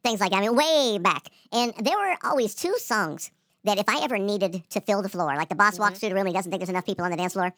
things like that. I mean, way back, and there were always two songs that, if I ever needed to fill the floor, like the boss mm-hmm. walks through the room and he doesn't think there's enough people on the dance floor,